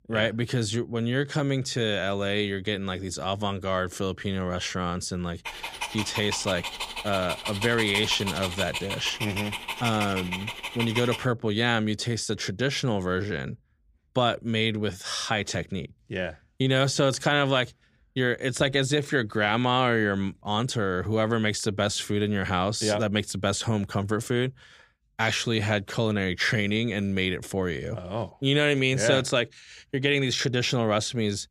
right? Because you, when you're coming to LA, you're getting like these avant-garde Filipino restaurants, and like you taste like uh, a variation of that dish. Mm-hmm. Um, when you go to Purple Yam, you taste the traditional version, but made with high technique. Yeah. You know, so it's kind of like you're, it's like as if your grandma or your aunt or whoever makes the best food in your house yeah. that makes the best home comfort food actually had culinary training and made it for you. Oh, you know what I mean? Yeah. So it's like you're getting these traditional recipes,